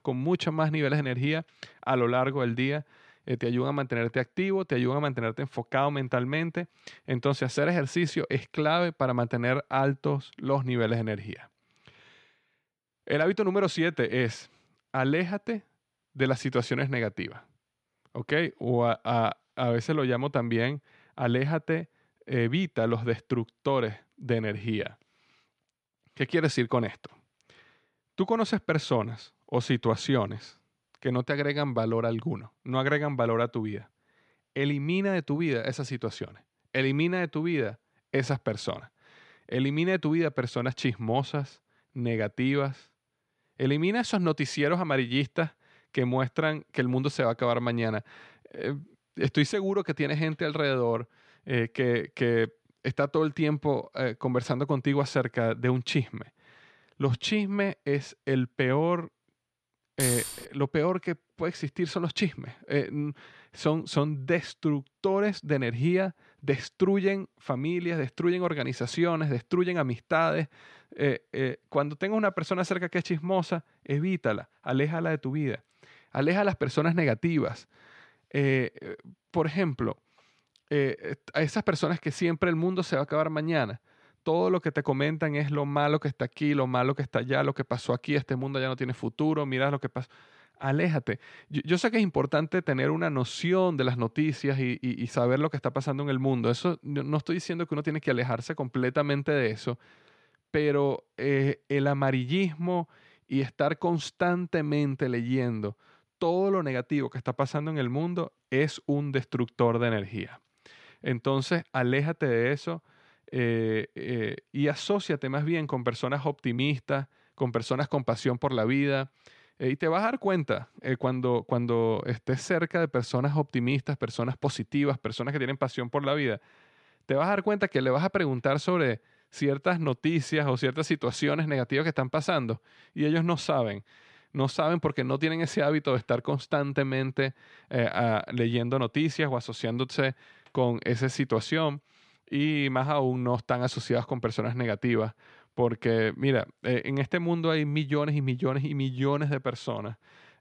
con mucho más niveles de energía a lo largo del día. Te ayudan a mantenerte activo, te ayudan a mantenerte enfocado mentalmente. Entonces, hacer ejercicio es clave para mantener altos los niveles de energía. El hábito número siete es aléjate de las situaciones negativas. ¿Ok? O a, a, a veces lo llamo también aléjate, evita los destructores de energía. ¿Qué quiere decir con esto? Tú conoces personas o situaciones que no te agregan valor a alguno, no agregan valor a tu vida. Elimina de tu vida esas situaciones. Elimina de tu vida esas personas. Elimina de tu vida personas chismosas, negativas. Elimina esos noticieros amarillistas que muestran que el mundo se va a acabar mañana. Eh, estoy seguro que tiene gente alrededor eh, que, que está todo el tiempo eh, conversando contigo acerca de un chisme. Los chismes es el peor... Eh, lo peor que puede existir son los chismes. Eh, son, son destructores de energía, destruyen familias, destruyen organizaciones, destruyen amistades. Eh, eh, cuando tengas una persona cerca que es chismosa, evítala, aléjala de tu vida. Aleja a las personas negativas. Eh, por ejemplo, eh, a esas personas que siempre el mundo se va a acabar mañana. Todo lo que te comentan es lo malo que está aquí, lo malo que está allá, lo que pasó aquí, este mundo ya no tiene futuro, mira lo que pasó. Aléjate. Yo, yo sé que es importante tener una noción de las noticias y, y, y saber lo que está pasando en el mundo. Eso no estoy diciendo que uno tiene que alejarse completamente de eso, pero eh, el amarillismo y estar constantemente leyendo todo lo negativo que está pasando en el mundo es un destructor de energía. Entonces, aléjate de eso. Eh, eh, y asóciate más bien con personas optimistas, con personas con pasión por la vida, eh, y te vas a dar cuenta eh, cuando, cuando estés cerca de personas optimistas, personas positivas, personas que tienen pasión por la vida, te vas a dar cuenta que le vas a preguntar sobre ciertas noticias o ciertas situaciones negativas que están pasando, y ellos no saben, no saben porque no tienen ese hábito de estar constantemente eh, a, leyendo noticias o asociándose con esa situación. Y más aún no están asociados con personas negativas. Porque mira, en este mundo hay millones y millones y millones de personas.